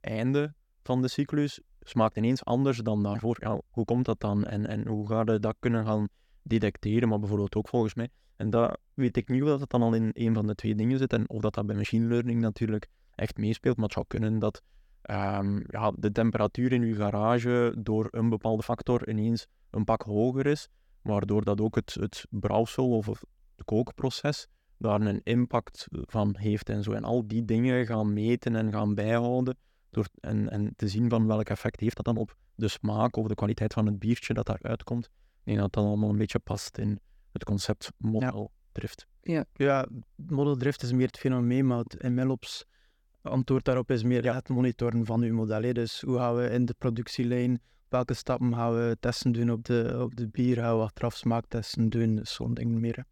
einde van de cyclus smaakt ineens anders dan daarvoor. Ja, hoe komt dat dan? En, en hoe gaan we dat kunnen gaan detecteren? Maar bijvoorbeeld, ook volgens mij. En daar weet ik niet of dat dan al in een van de twee dingen zit, en of dat dat bij machine learning natuurlijk echt meespeelt. Maar het zou kunnen dat um, ja, de temperatuur in uw garage door een bepaalde factor ineens een pak hoger is, waardoor dat ook het, het brouwsel- of het kookproces. Daar een impact van heeft en zo. En al die dingen gaan meten en gaan bijhouden. Door en, en te zien van welk effect heeft dat dan op de smaak of de kwaliteit van het biertje dat daaruit komt. denk dat, dat allemaal een beetje past in het concept model drift Ja, ja Model drift is meer het fenomeen, maar het in mijn antwoord daarop is meer het monitoren van uw modellen. Dus hoe gaan we in de productielijn? Welke stappen gaan we testen doen op de, op de bier, gaan we achteraf smaaktesten doen, zo'n ding meer. Hè.